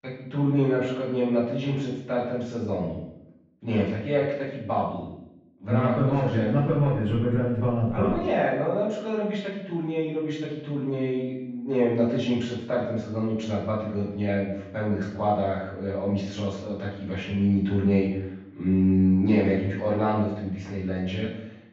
taki turniej, na przykład, nie wiem, na tydzień przed startem sezonu. Nie wiem, w taki, jak taki bubble. W na, bemowie, na Bemowie, żeby grali dwa na dwa. No nie, no na przykład robisz taki turniej robisz taki turniej, nie wiem, na tydzień przed startem sezonu, czy na dwa tygodnie w pełnych składach o o taki właśnie mini turniej. Mm, nie wiem, w jakimś Orlando w tym Disneylandzie.